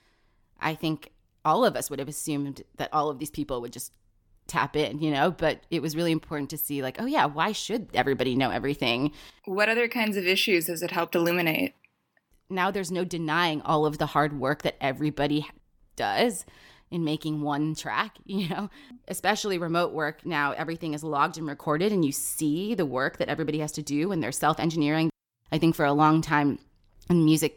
I think all of us would have assumed that all of these people would just tap in, you know? But it was really important to see, like, oh yeah, why should everybody know everything? What other kinds of issues has it helped illuminate? Now, there's no denying all of the hard work that everybody does in making one track, you know? Especially remote work, now everything is logged and recorded, and you see the work that everybody has to do when they're self engineering. I think for a long time in music,